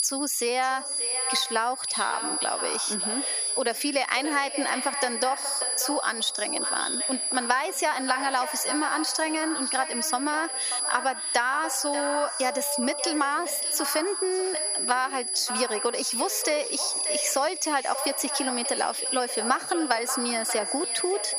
zu sehr geschlaucht haben, glaube ich. Mhm. Oder viele Einheiten einfach dann doch zu anstrengend waren. Und man weiß ja, ein langer Lauf ist immer anstrengend und gerade im Sommer. Aber da so, ja, das Mittelmaß zu finden, war halt schwierig. Oder ich wusste, ich, ich sollte halt auch 40 Kilometer Lauf, Läufe machen, weil es mir sehr gut tut.